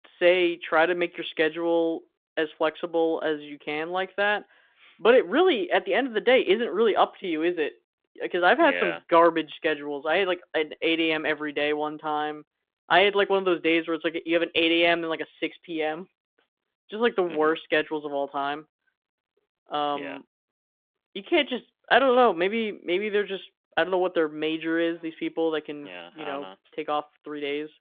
say try to make your schedule as flexible as you can, like that, but it really at the end of the day isn't really up to you, is it? Because I've had yeah. some garbage schedules. I had like an eight a.m. every day one time. I had like one of those days where it's like you have an eight a.m. and like a six p.m., just like the mm-hmm. worst schedules of all time. Um, yeah. you can't just I don't know. Maybe maybe they're just I don't know what their major is. These people that can yeah, you know, know take off three days,